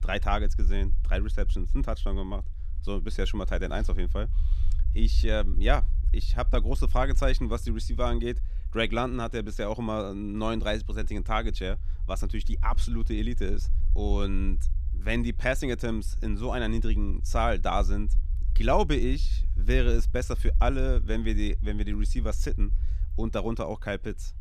drei Targets gesehen, drei Receptions, einen Touchdown gemacht. So, bisher ja schon mal Titan 1 auf jeden Fall. Ich, ähm, ja. Ich habe da große Fragezeichen, was die Receiver angeht. Greg London hat ja bisher auch immer einen 39-prozentigen target share was natürlich die absolute Elite ist. Und wenn die Passing-Attempts in so einer niedrigen Zahl da sind, glaube ich, wäre es besser für alle, wenn wir die, die Receivers sitten. Und darunter auch Kyle Pitts.